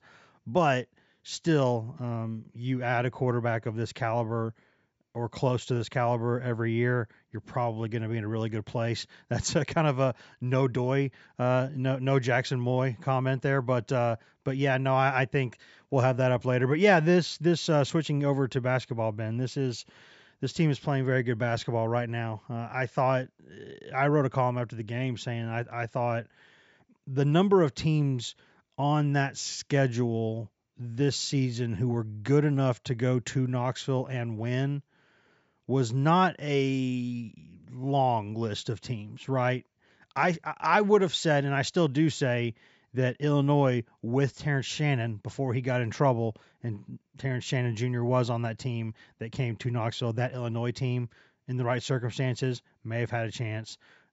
but Still, um, you add a quarterback of this caliber or close to this caliber every year, you're probably going to be in a really good place. That's a kind of a no doy, uh, no, no Jackson Moy comment there. But uh, but yeah, no, I, I think we'll have that up later. But yeah, this this uh, switching over to basketball, Ben. This is this team is playing very good basketball right now. Uh, I thought I wrote a column after the game saying I, I thought the number of teams on that schedule this season who were good enough to go to Knoxville and win was not a long list of teams, right? I I would have said and I still do say that Illinois with Terrence Shannon before he got in trouble and Terrence Shannon Jr. was on that team that came to Knoxville, that Illinois team in the right circumstances may have had a chance.